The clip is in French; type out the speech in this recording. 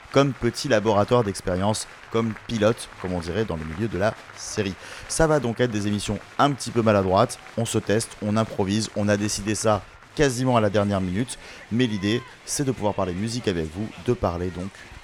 comme petit laboratoire d'expérience, comme pilote, comme on dirait dans le milieu de la série. Ça va donc être des émissions un petit peu maladroites, on se teste, on improvise, on a décidé ça quasiment à la dernière minute, mais l'idée c'est de pouvoir parler musique avec vous, de parler donc